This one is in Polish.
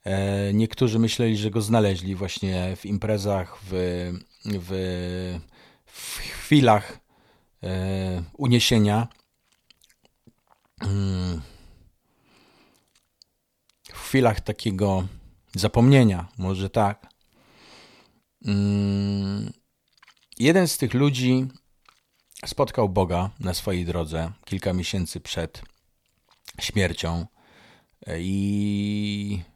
Niektórzy myśleli, że go znaleźli właśnie w imprezach, w, w, w chwilach. Uniesienia w chwilach takiego zapomnienia, może tak. Jeden z tych ludzi spotkał Boga na swojej drodze kilka miesięcy przed śmiercią i,